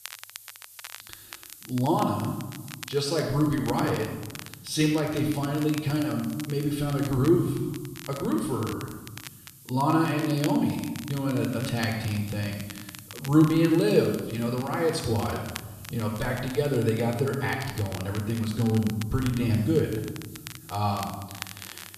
Lana just like Ruby Riot, seemed like they finally kind of maybe found a groove a groove for her. Lana and Naomi doing a, a tag team thing. Ruby and Liv, you know, the Riot Squad, you know, back together. They got their act going. Everything was going pretty damn good. Um,